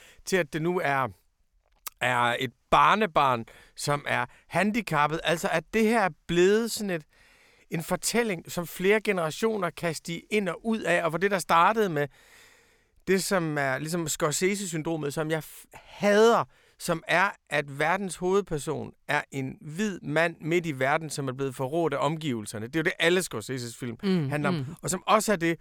til, at det nu er, er et barnebarn, som er handicappet. Altså, at det her er blevet sådan et, en fortælling, som flere generationer kan stige ind og ud af, og hvor det, der startede med det, som er ligesom syndromet som jeg hader, som er, at verdens hovedperson er en hvid mand midt i verden, som er blevet forrådt af omgivelserne. Det er jo det, alle Scorseses-film mm, handler om. Mm. Og som også er det,